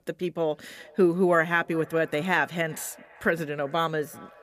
the people who who are happy with what they have. Hence, President Obama's.